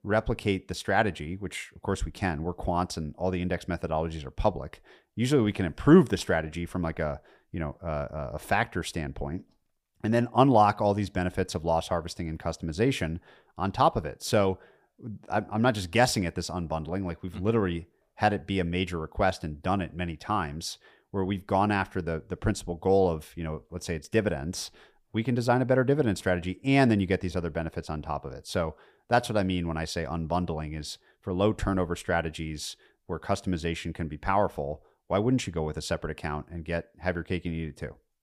replicate the strategy? Which, of course, we can. We're quants, and all the index methodologies are public. Usually, we can improve the strategy from like a, you know, a, a factor standpoint, and then unlock all these benefits of loss harvesting and customization on top of it. So, I'm not just guessing at this unbundling. Like we've mm-hmm. literally had it be a major request and done it many times." Where we've gone after the, the principal goal of you know let's say it's dividends, we can design a better dividend strategy, and then you get these other benefits on top of it. So that's what I mean when I say unbundling is for low turnover strategies where customization can be powerful. Why wouldn't you go with a separate account and get have your cake and eat it too?